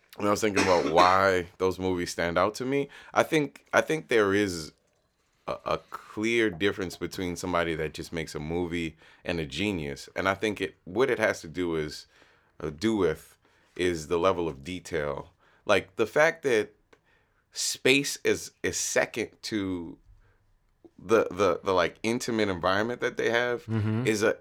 and I was thinking about why those movies stand out to me. I think I think there is a, a clear difference between somebody that just makes a movie and a genius. And I think it what it has to do is uh, do with is the level of detail. Like the fact that space is, is second to the, the the like intimate environment that they have mm-hmm. is a